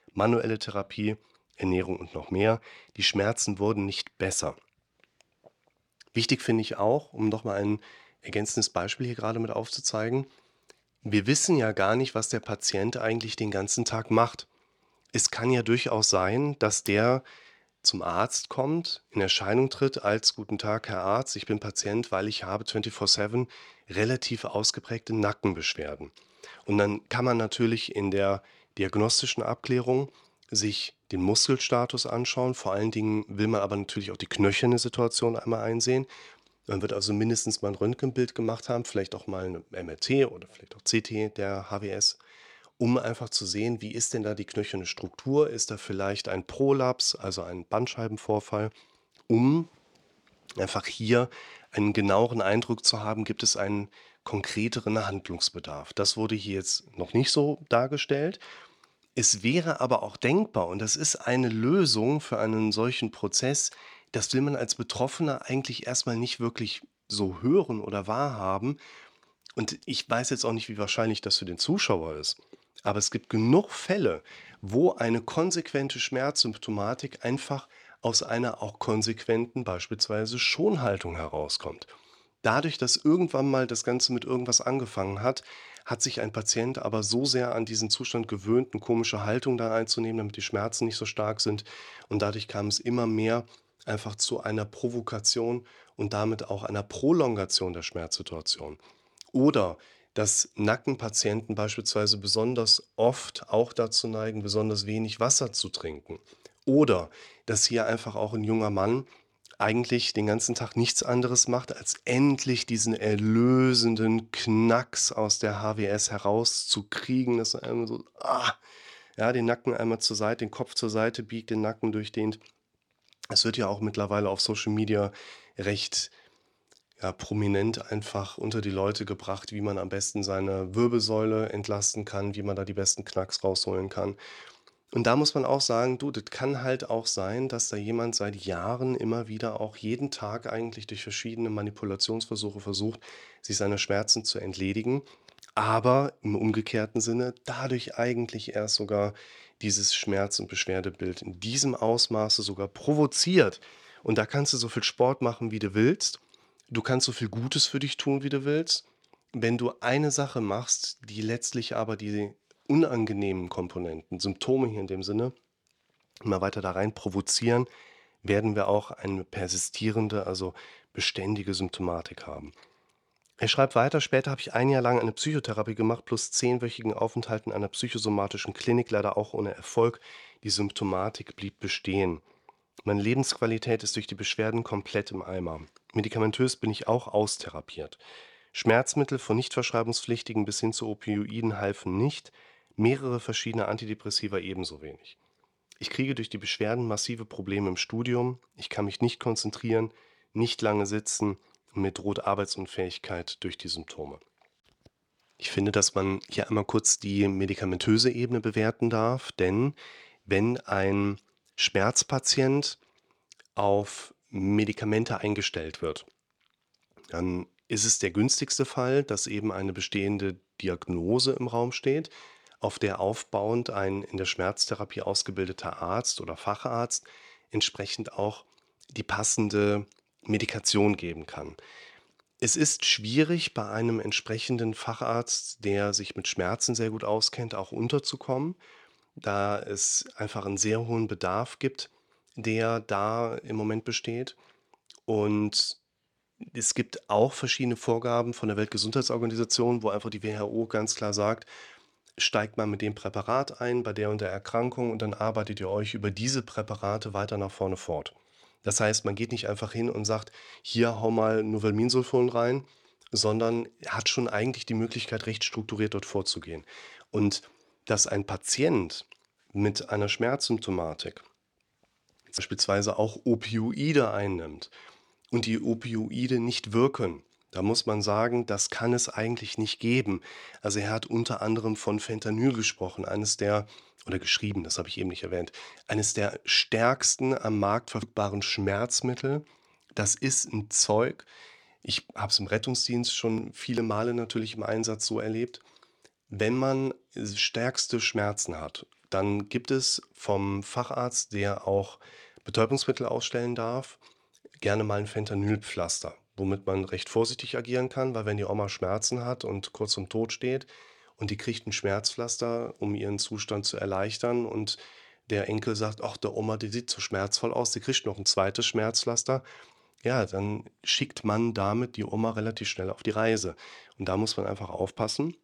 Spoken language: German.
manuelle Therapie. Ernährung und noch mehr, die Schmerzen wurden nicht besser. Wichtig finde ich auch, um noch mal ein ergänzendes Beispiel hier gerade mit aufzuzeigen, Wir wissen ja gar nicht, was der Patient eigentlich den ganzen Tag macht. Es kann ja durchaus sein, dass der zum Arzt kommt, in Erscheinung tritt als guten Tag, Herr Arzt, ich bin Patient, weil ich habe 24 7 relativ ausgeprägte Nackenbeschwerden. und dann kann man natürlich in der diagnostischen Abklärung, sich den Muskelstatus anschauen. Vor allen Dingen will man aber natürlich auch die knöcherne Situation einmal einsehen. man wird also mindestens mal ein Röntgenbild gemacht haben, vielleicht auch mal ein MRT oder vielleicht auch CT der HWS, um einfach zu sehen, wie ist denn da die knöcherne Struktur? Ist da vielleicht ein Prolaps, also ein Bandscheibenvorfall? Um einfach hier einen genaueren Eindruck zu haben, gibt es einen konkreteren Handlungsbedarf. Das wurde hier jetzt noch nicht so dargestellt. Es wäre aber auch denkbar, und das ist eine Lösung für einen solchen Prozess, das will man als Betroffener eigentlich erstmal nicht wirklich so hören oder wahrhaben. Und ich weiß jetzt auch nicht, wie wahrscheinlich das für den Zuschauer ist. Aber es gibt genug Fälle, wo eine konsequente Schmerzsymptomatik einfach aus einer auch konsequenten beispielsweise Schonhaltung herauskommt. Dadurch, dass irgendwann mal das Ganze mit irgendwas angefangen hat, hat sich ein Patient aber so sehr an diesen Zustand gewöhnt, eine komische Haltung da einzunehmen, damit die Schmerzen nicht so stark sind. Und dadurch kam es immer mehr einfach zu einer Provokation und damit auch einer Prolongation der Schmerzsituation. Oder dass Nackenpatienten beispielsweise besonders oft auch dazu neigen, besonders wenig Wasser zu trinken. Oder dass hier einfach auch ein junger Mann. ...eigentlich den ganzen Tag nichts anderes macht, als endlich diesen erlösenden Knacks aus der HWS herauszukriegen. Das ist so, ah, ja, den Nacken einmal zur Seite, den Kopf zur Seite biegt, den Nacken durchdehnt. Es wird ja auch mittlerweile auf Social Media recht ja, prominent einfach unter die Leute gebracht, wie man am besten seine Wirbelsäule entlasten kann, wie man da die besten Knacks rausholen kann... Und da muss man auch sagen, du, das kann halt auch sein, dass da jemand seit Jahren immer wieder auch jeden Tag eigentlich durch verschiedene Manipulationsversuche versucht, sich seiner Schmerzen zu entledigen. Aber im umgekehrten Sinne, dadurch eigentlich erst sogar dieses Schmerz- und Beschwerdebild in diesem Ausmaße sogar provoziert. Und da kannst du so viel Sport machen, wie du willst. Du kannst so viel Gutes für dich tun, wie du willst. Wenn du eine Sache machst, die letztlich aber die. Unangenehmen Komponenten, Symptome hier in dem Sinne, immer weiter da rein provozieren, werden wir auch eine persistierende, also beständige Symptomatik haben. Er schreibt weiter, später habe ich ein Jahr lang eine Psychotherapie gemacht, plus zehnwöchigen Aufenthalten einer psychosomatischen Klinik, leider auch ohne Erfolg. Die Symptomatik blieb bestehen. Meine Lebensqualität ist durch die Beschwerden komplett im Eimer. Medikamentös bin ich auch austherapiert. Schmerzmittel von Nichtverschreibungspflichtigen bis hin zu Opioiden halfen nicht. Mehrere verschiedene Antidepressiva ebenso wenig. Ich kriege durch die Beschwerden massive Probleme im Studium. Ich kann mich nicht konzentrieren, nicht lange sitzen, mit Rot-Arbeitsunfähigkeit durch die Symptome. Ich finde, dass man hier einmal kurz die medikamentöse Ebene bewerten darf, denn wenn ein Schmerzpatient auf Medikamente eingestellt wird, dann ist es der günstigste Fall, dass eben eine bestehende Diagnose im Raum steht auf der aufbauend ein in der Schmerztherapie ausgebildeter Arzt oder Facharzt entsprechend auch die passende Medikation geben kann. Es ist schwierig bei einem entsprechenden Facharzt, der sich mit Schmerzen sehr gut auskennt, auch unterzukommen, da es einfach einen sehr hohen Bedarf gibt, der da im Moment besteht. Und es gibt auch verschiedene Vorgaben von der Weltgesundheitsorganisation, wo einfach die WHO ganz klar sagt, Steigt man mit dem Präparat ein bei der und der Erkrankung und dann arbeitet ihr euch über diese Präparate weiter nach vorne fort. Das heißt, man geht nicht einfach hin und sagt, hier hau mal Novelminsulfon rein, sondern hat schon eigentlich die Möglichkeit, recht strukturiert dort vorzugehen. Und dass ein Patient mit einer Schmerzsymptomatik beispielsweise auch Opioide einnimmt und die Opioide nicht wirken, da muss man sagen, das kann es eigentlich nicht geben. Also er hat unter anderem von Fentanyl gesprochen, eines der, oder geschrieben, das habe ich eben nicht erwähnt, eines der stärksten am Markt verfügbaren Schmerzmittel. Das ist ein Zeug, ich habe es im Rettungsdienst schon viele Male natürlich im Einsatz so erlebt. Wenn man stärkste Schmerzen hat, dann gibt es vom Facharzt, der auch Betäubungsmittel ausstellen darf, gerne mal ein Fentanylpflaster. Womit man recht vorsichtig agieren kann, weil, wenn die Oma Schmerzen hat und kurz zum Tod steht und die kriegt ein Schmerzpflaster, um ihren Zustand zu erleichtern, und der Enkel sagt: Ach, der Oma, die sieht so schmerzvoll aus, die kriegt noch ein zweites Schmerzpflaster. Ja, dann schickt man damit die Oma relativ schnell auf die Reise. Und da muss man einfach aufpassen,